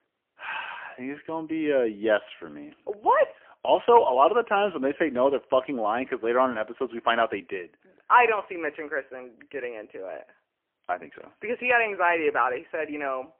i think he's gonna be a yes for me what also a lot of the times when they say no they're fucking lying because later on in episodes we find out they did i don't see mitch and kristen getting into it i think so because he had anxiety about it he said you know